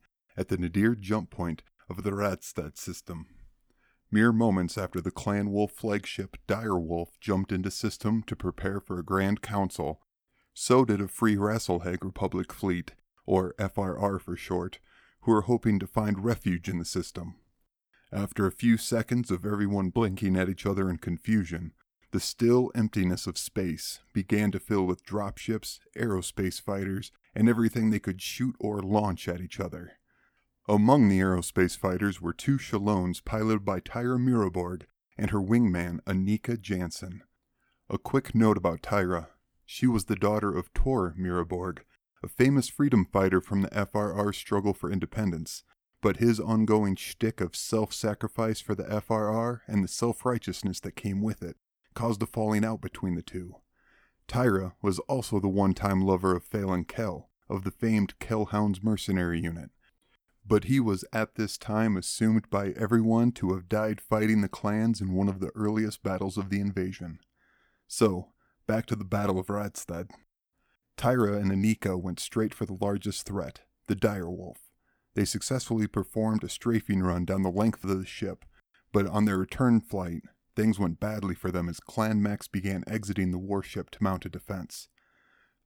at the nadir jump point of the Ratstadt system. Mere moments after the clan wolf flagship Direwolf jumped into system to prepare for a grand council, so did a free Rasselheg Republic fleet, or FRR for short were hoping to find refuge in the system. After a few seconds of everyone blinking at each other in confusion, the still emptiness of space began to fill with dropships, aerospace fighters, and everything they could shoot or launch at each other. Among the aerospace fighters were two Shalons piloted by Tyra Miraborg and her wingman Anika Jansen. A quick note about Tyra: she was the daughter of Tor Miraborg. A famous freedom fighter from the F.R.R. struggle for independence, but his ongoing shtick of self-sacrifice for the F.R.R. and the self-righteousness that came with it caused a falling out between the two. Tyra was also the one-time lover of Phelan Kell of the famed Kellhounds mercenary unit, but he was at this time assumed by everyone to have died fighting the clans in one of the earliest battles of the invasion. So, back to the Battle of Radstad. Tyra and Anika went straight for the largest threat, the Direwolf. They successfully performed a strafing run down the length of the ship, but on their return flight, things went badly for them as Clan Max began exiting the warship to mount a defense.